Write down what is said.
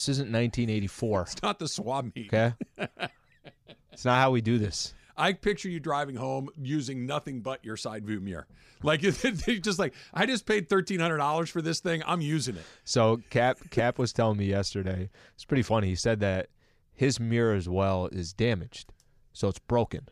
isn't nineteen eighty four. It's not the swap meet. Okay. Okay. It's not how we do this. I picture you driving home using nothing but your side view mirror. Like, they're just like, I just paid $1,300 for this thing. I'm using it. So, Cap, Cap was telling me yesterday, it's pretty funny. He said that his mirror as well is damaged, so it's broken.